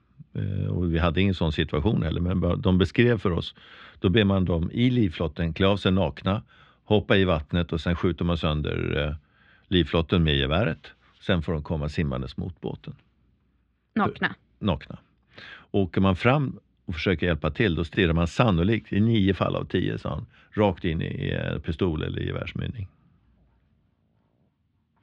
Och vi hade ingen sån situation heller, men de beskrev för oss då ber man dem i livflotten klä av sig nakna, hoppa i vattnet och sen skjuter man sönder livflotten med geväret. Sen får de komma simmande mot båten. Nakna? Ö, nakna. Åker man fram och försöker hjälpa till då strider man sannolikt i nio fall av tio så han, rakt in i pistol eller gevärsmynning.